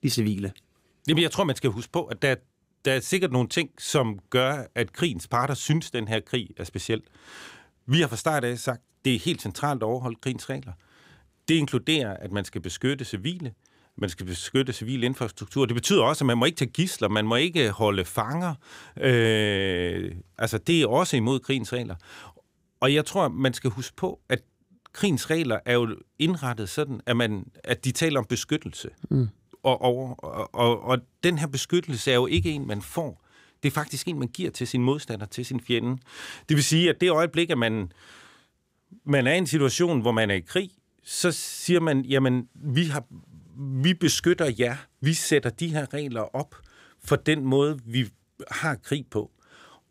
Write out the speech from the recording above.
de civile. Jamen, jeg tror, man skal huske på, at der, der er sikkert nogle ting, som gør, at krigens parter synes, den her krig er specielt. Vi har fra start af sagt, det er helt centralt at overholde krigens regler. Det inkluderer, at man skal beskytte civile. Man skal beskytte civil infrastruktur. Det betyder også, at man må ikke tage gisler, Man må ikke holde fanger. Øh, altså, det er også imod krigens regler. Og jeg tror, man skal huske på, at Krigens regler er jo indrettet sådan at man at de taler om beskyttelse. Mm. Og, og, og, og, og den her beskyttelse er jo ikke en man får. Det er faktisk en man giver til sin modstander, til sin fjende. Det vil sige at det øjeblik at man man er i en situation hvor man er i krig, så siger man jamen vi har vi beskytter jer. Vi sætter de her regler op for den måde vi har krig på.